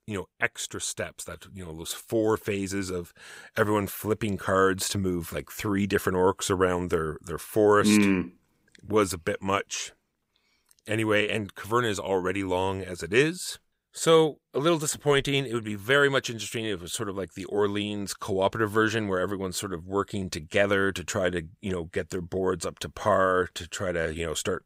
know, extra steps that, you know, those four phases of everyone flipping cards to move like three different orcs around their, their forest mm. was a bit much anyway. And caverna is already long as it is. So a little disappointing it would be very much interesting if it was sort of like the orleans cooperative version where everyone's sort of working together to try to you know get their boards up to par to try to you know start